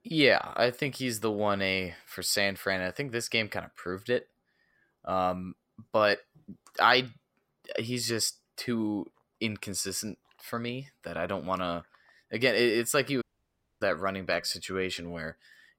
Yeah, I think he's the one A for San Fran. I think this game kind of proved it, um, but. I, he's just too inconsistent for me that I don't want to, again, it, it's like you that running back situation where,